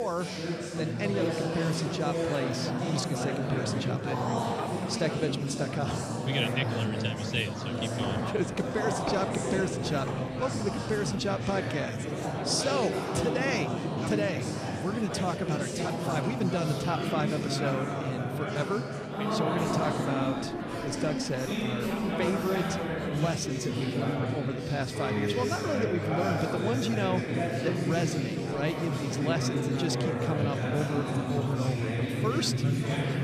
Than any other comparison shop place. I'm just gonna say comparison shop over and over. Stackybenjamins.com. We get a nickel every time you say it, so keep going. it's comparison shop, comparison shop. Welcome to the comparison shop podcast. So today, today, we're gonna talk about our top five. We haven't done a top five episode in forever. So we're gonna talk about as doug said our favorite lessons that we've learned over the past five years well not really that we've learned but the ones you know that resonate right you have these lessons that just keep coming up over and over and over but first